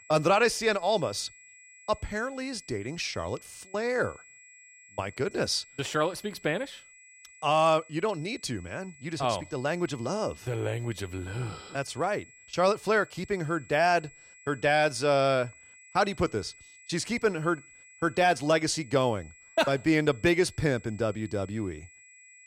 andrade cien almas apparently is dating charlotte flair my goodness does charlotte speak spanish uh, you don't need to man you just oh. have to speak the language of love the language of love that's right charlotte flair keeping her dad her dad's uh, how do you put this she's keeping her, her dad's legacy going by being the biggest pimp in wwe